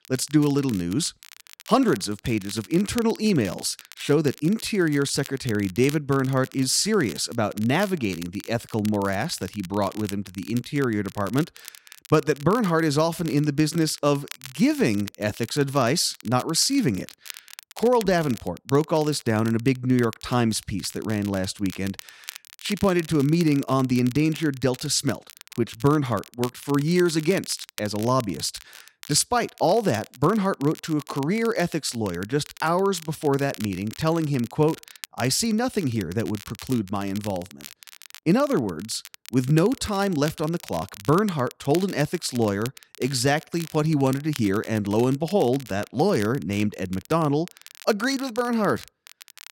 let's do a little news. Hundreds of pages of internal emails show that Interior Secretary David Bernhardt is serious about navigating the ethical morass that he brought with him to the Interior Department, but that Bernhardt is often in the business of giving ethics advice, not receiving it. Coral Davenport broke all this down in a big New York Times piece that ran last weekend. She pointed to a meeting on the endangered Delta smelt, which Bernhardt worked for years against as a lobbyist. Despite all that, Bernhardt wrote to a career ethics lawyer just hours before that meeting, telling him, quote, I see nothing here that would preclude my involvement. In other words, with no time left on the clock, Bernhardt told an ethics lawyer exactly what he wanted to hear, and lo and behold, that lawyer, named Ed McDonald, agreed with Bernhardt.